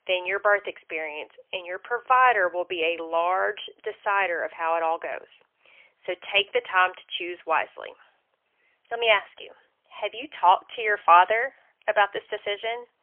than your birth experience, and your provider will be a large decider of how it all goes. So take the time to choose wisely. Let me ask you have you talked to your father about this decision?